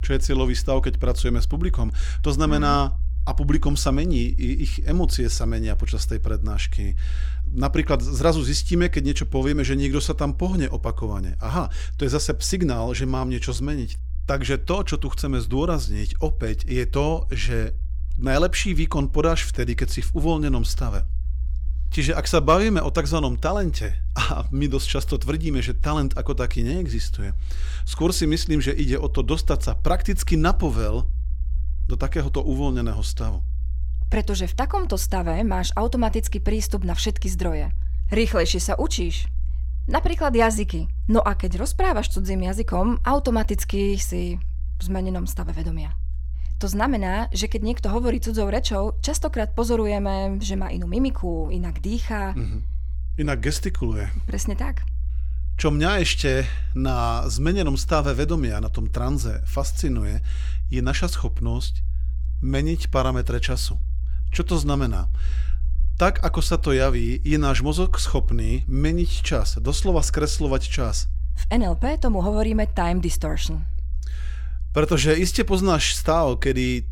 Čo je cieľový stav, keď pracujeme s publikom. To znamená, mm. a publikom sa mení, i ich emócie sa menia počas tej prednášky. Napríklad zrazu zistíme, keď niečo povieme, že niekto sa tam pohne opakovane. Aha, to je zase signál, že mám niečo zmeniť. Takže to, čo tu chceme zdôrazniť opäť, je to, že najlepší výkon podáš vtedy, keď si v uvoľnenom stave. Čiže ak sa bavíme o tzv. talente, a my dosť často tvrdíme, že talent ako taký neexistuje, skôr si myslím, že ide o to dostať sa prakticky na povel do takéhoto uvoľneného stavu. Pretože v takomto stave máš automatický prístup na všetky zdroje. Rýchlejšie sa učíš. Napríklad jazyky. No a keď rozprávaš cudzým jazykom, automaticky si v zmenenom stave vedomia. To znamená, že keď niekto hovorí cudzou rečou, častokrát pozorujeme, že má inú mimiku, inak dýcha, inak gestikuluje. Presne tak. Čo mňa ešte na zmenenom stave vedomia, na tom tranze, fascinuje, je naša schopnosť meniť parametre času. Čo to znamená? Tak ako sa to javí, je náš mozog schopný meniť čas, doslova skreslovať čas. V NLP tomu hovoríme time distortion. Pretože iste poznáš stav, kedy